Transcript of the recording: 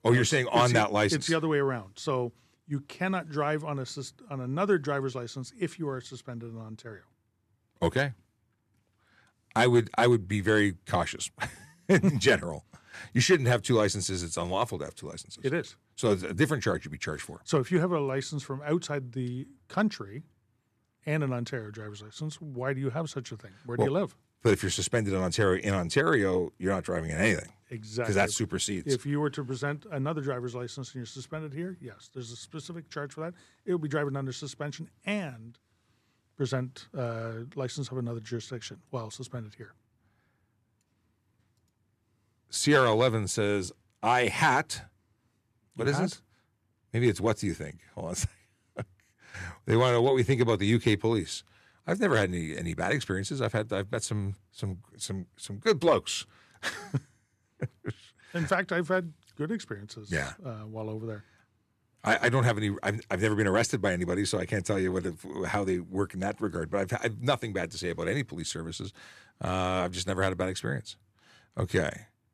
you're it's, saying on that the, license. It's the other way around. So you cannot drive on a on another driver's license if you are suspended in Ontario. Okay. I would I would be very cautious. In general, you shouldn't have two licenses it's unlawful to have two licenses it is so it's a different charge you'd be charged for so if you have a license from outside the country and an Ontario driver's license why do you have such a thing where well, do you live? but if you're suspended in Ontario in Ontario you're not driving in anything exactly Because that supersedes if you were to present another driver's license and you're suspended here yes there's a specific charge for that it would be driving under suspension and present a uh, license of another jurisdiction while suspended here Sierra eleven says, "I hat. What Your is this? It? Maybe it's what do you think? Hold on a they want to know what we think about the UK police. I've never had any, any bad experiences. I've had I've met some some some some good blokes. in fact, I've had good experiences. Yeah. Uh, while over there, I, I don't have any. I've, I've never been arrested by anybody, so I can't tell you what how they work in that regard. But I've, I've nothing bad to say about any police services. Uh, I've just never had a bad experience. Okay."